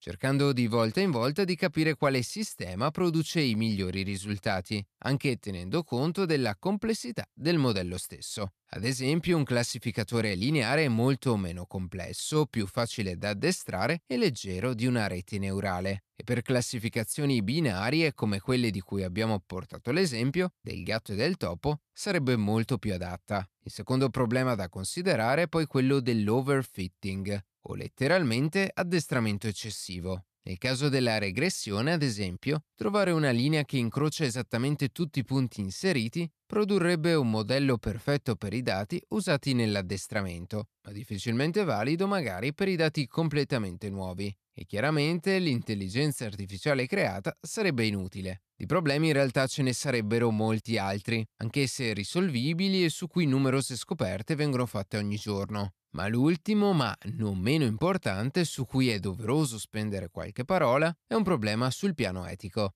Cercando di volta in volta di capire quale sistema produce i migliori risultati, anche tenendo conto della complessità del modello stesso. Ad esempio, un classificatore lineare è molto meno complesso, più facile da addestrare e leggero di una rete neurale. E per classificazioni binarie, come quelle di cui abbiamo portato l'esempio, del gatto e del topo, sarebbe molto più adatta. Il secondo problema da considerare è poi quello dell'overfitting o letteralmente addestramento eccessivo. Nel caso della regressione, ad esempio, trovare una linea che incrocia esattamente tutti i punti inseriti produrrebbe un modello perfetto per i dati usati nell'addestramento, ma difficilmente valido magari per i dati completamente nuovi, e chiaramente l'intelligenza artificiale creata sarebbe inutile. Di problemi in realtà ce ne sarebbero molti altri, anche se risolvibili e su cui numerose scoperte vengono fatte ogni giorno. Ma l'ultimo, ma non meno importante, su cui è doveroso spendere qualche parola, è un problema sul piano etico.